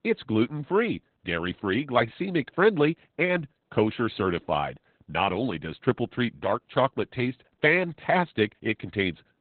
it's gluten free, dairy free, glycemic friendly, and kosher certified. Not only does Triple Treat dark chocolate taste fantastic, it contains